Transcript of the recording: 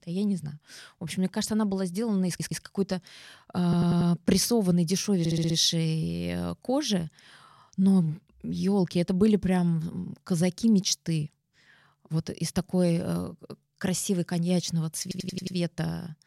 я не знаю. В общем, мне кажется, она была сделана из какой-то прессованной, дешевейшей кожи, но, елки, это были прям казаки мечты. Вот из такой красивой, коньячного цвета,